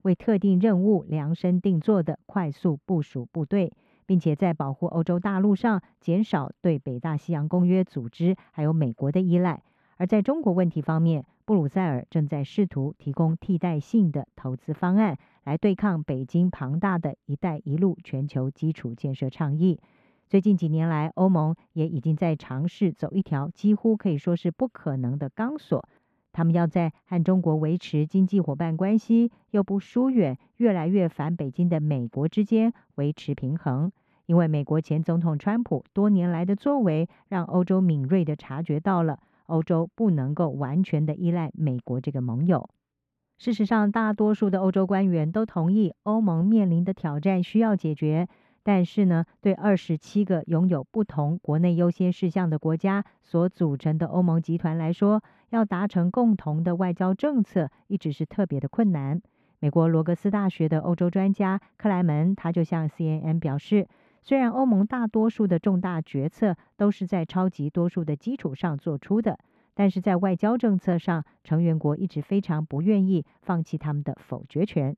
为特定任务量身定做的快速部署部队，并且在保护欧洲大陆上减少对北大西洋公约组织还有美国的依赖。而在中国问题方面，布鲁塞尔正在试图提供替代性的投资方案来对抗北京庞大的“一带一路”全球基础建设倡议。最近几年来，欧盟也已经在尝试走一条几乎可以说是不可能的钢索。他们要在和中国维持经济伙伴关系，又不疏远越来越反北京的美国之间维持平衡。因为美国前总统川普多年来的作为，让欧洲敏锐的察觉到了欧洲不能够完全的依赖美国这个盟友。事实上，大多数的欧洲官员都同意欧盟面临的挑战需要解决。但是呢，对二十七个拥有不同国内优先事项的国家所组成的欧盟集团来说，要达成共同的外交政策，一直是特别的困难。美国罗格斯大学的欧洲专家克莱门，他就向 C N N 表示，虽然欧盟大多数的重大决策都是在超级多数的基础上做出的，但是在外交政策上，成员国一直非常不愿意放弃他们的否决权